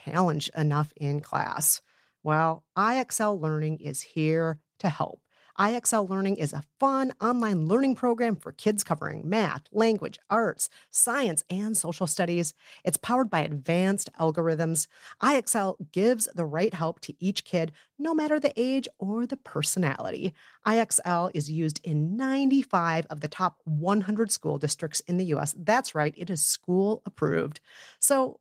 enough in class. Well, IXL Learning is here to help. IXL Learning is a fun online learning program for kids covering math, language, arts, science, and social studies. It's powered by advanced algorithms. IXL gives the right help to each kid, no matter the age or the personality. IXL is used in 95 of the top 100 school districts in the U.S. That's right, it is school approved. So